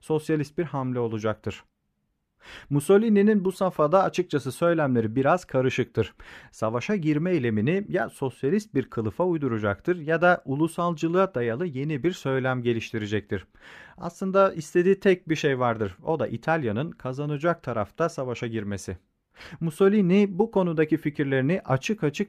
sosyalist bir hamle olacaktır. Mussolini'nin bu safhada açıkçası söylemleri biraz karışıktır. Savaşa girme eylemini ya sosyalist bir kılıfa uyduracaktır ya da ulusalcılığa dayalı yeni bir söylem geliştirecektir. Aslında istediği tek bir şey vardır o da İtalya'nın kazanacak tarafta savaşa girmesi. Mussolini bu konudaki fikirlerini açık